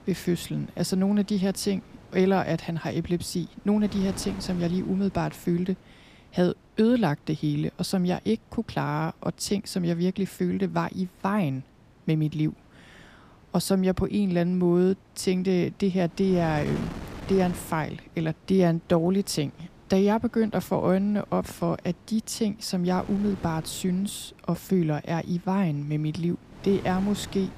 ved fødslen, Altså nogle af de her ting, eller at han har epilepsi. Nogle af de her ting, som jeg lige umiddelbart følte, havde ødelagt det hele, og som jeg ikke kunne klare, og ting, som jeg virkelig følte, var i vejen med mit liv. Og som jeg på en eller anden måde tænkte, at det her det er, det er en fejl, eller det er en dårlig ting. Da jeg begyndte at få øjnene op for, at de ting, som jeg umiddelbart synes og føler er i vejen med mit liv, det er måske